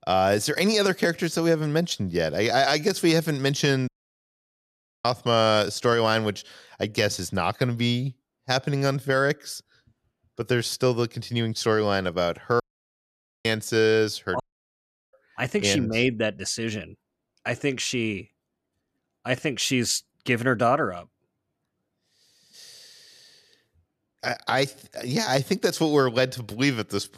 Uh, is there any other characters that we haven't mentioned yet? I, I, I guess we haven't mentioned Mothma storyline, which I guess is not going to be happening on Ferrix. But there's still the continuing storyline about her, finances, her think, I think and... she made that decision. I think she, I think she's given her daughter up. I th- yeah, I think that's what we're led to believe at this